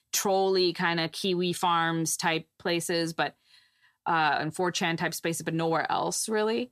trolley kind of kiwi farms type places, but uh, and four chan type spaces, but nowhere else really.